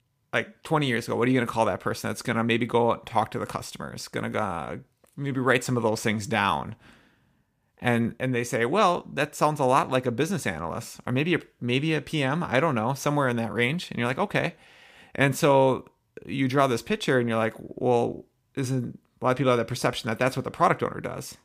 like 20 years ago, what are you going to call that person that's going to maybe go and talk to the customers, going to go, uh, maybe write some of those things down, and and they say, well, that sounds a lot like a business analyst, or maybe a, maybe a PM, I don't know, somewhere in that range, and you're like, okay, and so you draw this picture, and you're like, well, isn't a lot of people have that perception that that's what the product owner does?